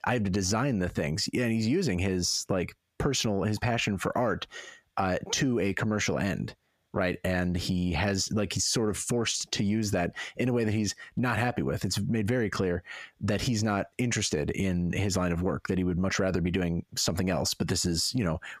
I have to design the things, and he's using his like personal his passion for art uh, to a commercial end, right? And he has like he's sort of forced to use that in a way that he's not happy with. It's made very clear that he's not interested in his line of work that he would much rather be doing something else but this is you know